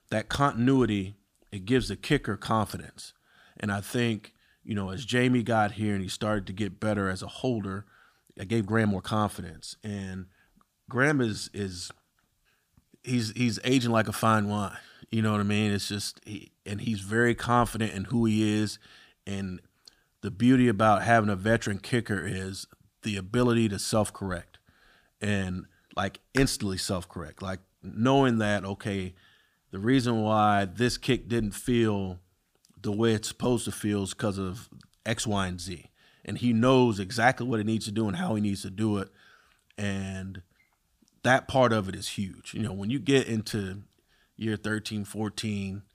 that continuity it gives the kicker confidence and i think you know as jamie got here and he started to get better as a holder it gave graham more confidence and Graham is is he's he's aging like a fine wine. You know what I mean? It's just he and he's very confident in who he is. And the beauty about having a veteran kicker is the ability to self-correct. And like instantly self-correct. Like knowing that, okay, the reason why this kick didn't feel the way it's supposed to feel is because of X, Y, and Z. And he knows exactly what he needs to do and how he needs to do it. And that part of it is huge you know when you get into year 13